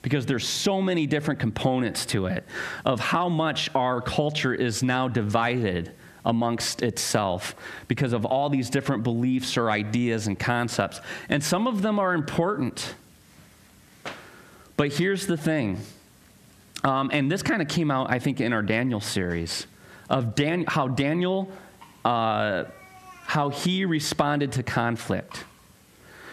because there's so many different components to it of how much our culture is now divided amongst itself because of all these different beliefs or ideas and concepts and some of them are important but here's the thing um, and this kind of came out i think in our daniel series of Dan- how daniel uh, how he responded to conflict